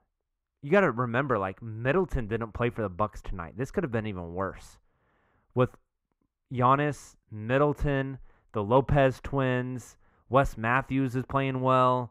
You got to remember, like Middleton didn't play for the Bucks tonight. This could have been even worse with Giannis Middleton the lopez twins wes matthews is playing well